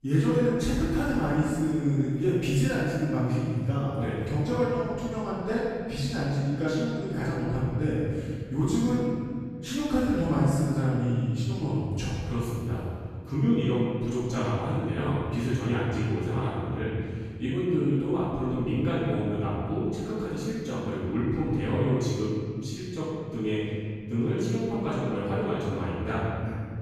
예전에는 체크카드 많이 쓰는 게 빚을 안 지는 방식이니까 네. 경제 활동은 투명한데 빚은 안 지니까 신용등급이 가장 높았는데 요즘은 신용카드를 더 많이 쓰는 사람이 신용도가 더 높죠. 그렇습니다. 금융이력 부족자라고 하는데요. 빚을 전혀 안 지고 생활하는 분을 이분들도 앞으로는 민간 보험료 납부, 체크카드 실적, 그리고 물품 대여료 지급 실적 등의 등을 신용평가 정보에 활용할 전망입니다. 네.